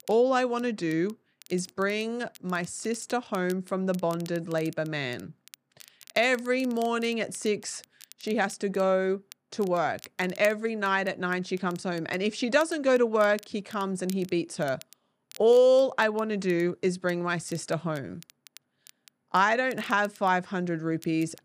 All I want to do is bring my sister home from the bonded labor man. Every morning at six, she has to go to work. And every night at nine, she comes home. And if she doesn't go to work, he comes and he beats her. All I want to do is bring my sister home. I don't have 500 rupees